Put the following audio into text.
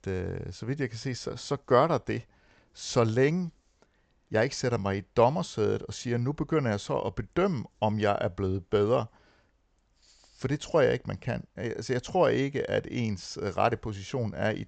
øh, så vidt jeg kan se, så, så gør der det, så længe jeg ikke sætter mig i dommersædet og siger, nu begynder jeg så at bedømme, om jeg er blevet bedre. For det tror jeg ikke, man kan. Altså jeg tror ikke, at ens rette position er i